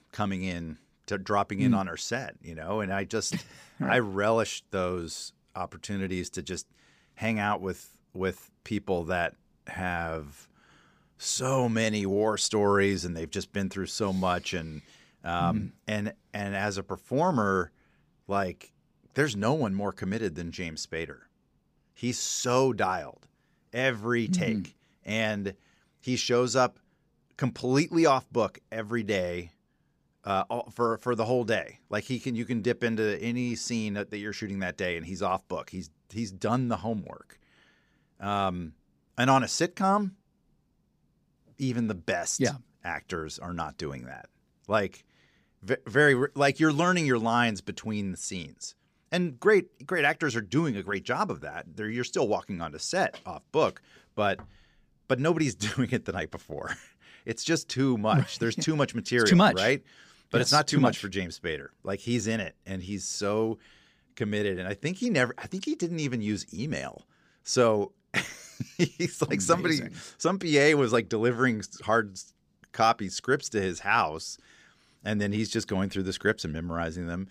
coming in to dropping mm-hmm. in on our set you know and I just I relished those opportunities to just hang out with with people that have so many war stories and they've just been through so much. And um mm-hmm. and and as a performer, like there's no one more committed than James Spader. He's so dialed every take. Mm-hmm. And he shows up completely off book every day, uh all, for, for the whole day. Like he can you can dip into any scene that you're shooting that day and he's off book. He's he's done the homework. Um and on a sitcom even the best yeah. actors are not doing that like very, very like you're learning your lines between the scenes and great great actors are doing a great job of that they you're still walking on to set off book but but nobody's doing it the night before it's just too much right. there's too much material too much. right but yes, it's not it's too, too much, much for james spader like he's in it and he's so committed and i think he never i think he didn't even use email so He's like Amazing. somebody some PA was like delivering hard copy scripts to his house and then he's just going through the scripts and memorizing them